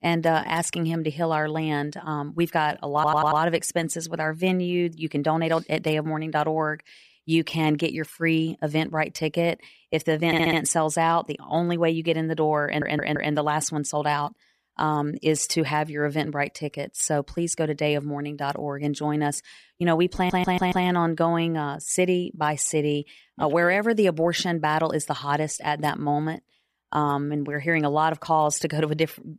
and uh, asking Him to heal our land. Um, we've got a lot of expenses with our venue. You can donate at org. You can get your free Eventbrite ticket. If the event sells out, the only way you get in the door and the last one sold out um, is to have your Eventbrite ticket. So please go to dayofmourning.org and join us. You know, we plan on going uh, city by city, uh, wherever the abortion battle is the hottest at that moment. Um, and we're hearing a lot of calls to go to a diff-